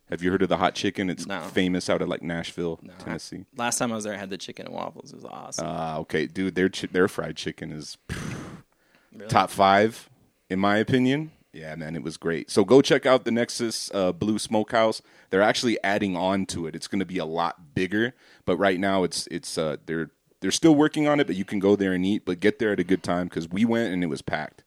have you heard of the hot chicken it's no. famous out of like nashville no. tennessee last time i was there i had the chicken and waffles it was awesome uh, okay dude their, chi- their fried chicken is phew, really? top five in my opinion yeah, man, it was great. So go check out the Nexus uh, Blue Smokehouse. They're actually adding on to it. It's going to be a lot bigger, but right now it's, it's uh, they're, they're still working on it. But you can go there and eat, but get there at a good time because we went and it was packed.